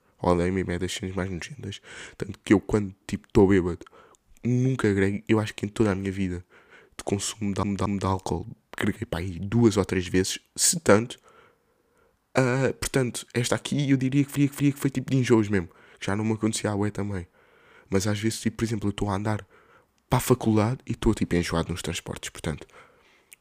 odeio-me das cenas mais nojentas. Tanto que eu, quando, tipo, estou bêbado, nunca agrego, eu acho que em toda a minha vida de consumo de álcool, Creguei para aí duas ou três vezes, se tanto. Uh, portanto, esta aqui eu diria que foi tipo de enjoos mesmo, já não me acontecia há ué também. Mas às vezes, tipo, por exemplo, eu estou a andar para a faculdade e estou tipo enjoado nos transportes. Portanto,